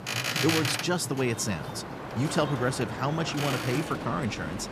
It works just the way it sounds. You tell Progressive how much you want to pay for car insurance,